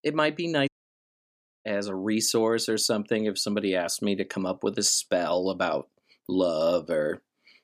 it might be nice as a resource or something if somebody asked me to come up with a spell about love or,